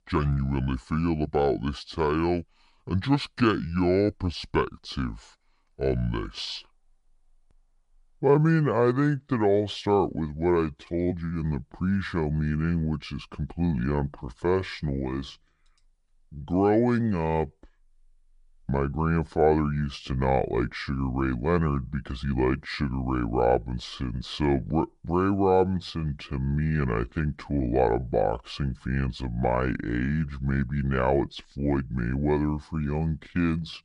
genuinely feel about this tale and just get your perspective on this. Well, I mean, I think that I'll start with what I told you in the pre show meeting, which is completely unprofessional, is growing up. My grandfather used to not like Sugar Ray Leonard because he liked Sugar Ray Robinson. So Ray Robinson to me and I think to a lot of boxing fans of my age, maybe now it's Floyd Mayweather for young kids,